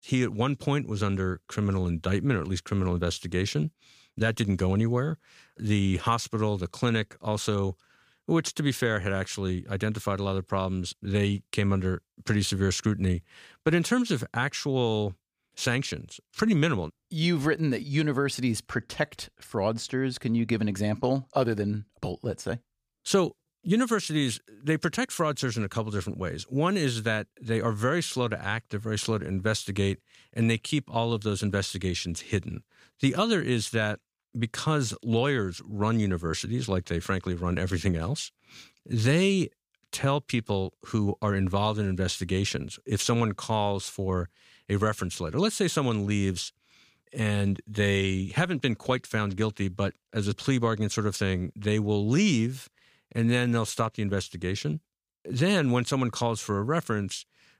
He, at one point, was under criminal indictment or at least criminal investigation. That didn't go anywhere. The hospital, the clinic also. Which, to be fair, had actually identified a lot of the problems. They came under pretty severe scrutiny, but in terms of actual sanctions, pretty minimal. You've written that universities protect fraudsters. Can you give an example other than Bolt? Let's say. So universities they protect fraudsters in a couple different ways. One is that they are very slow to act. They're very slow to investigate, and they keep all of those investigations hidden. The other is that. Because lawyers run universities like they frankly run everything else, they tell people who are involved in investigations if someone calls for a reference letter. Let's say someone leaves and they haven't been quite found guilty, but as a plea bargain sort of thing, they will leave and then they'll stop the investigation. Then, when someone calls for a reference,